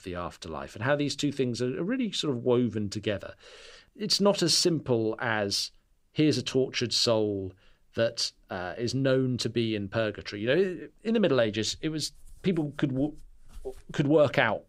the afterlife and how these two things are really sort of woven together it's not as simple as here's a tortured soul that uh, is known to be in purgatory you know in the middle ages it was people could wo- could work out